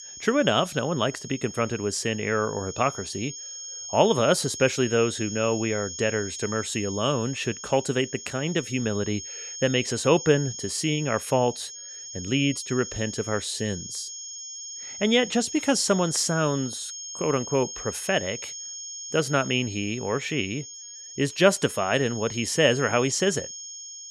True enough, no one likes to be confronted with sin, error, or hypocrisy. All of us, especially those who know we are debtors to mercy alone, should cultivate the kind of humility that makes us open to seeing our faults and leads to repent of our sins. And yet, just because someone sounds quote unquote prophetic does not mean he or she is justified in what he says or how he says it.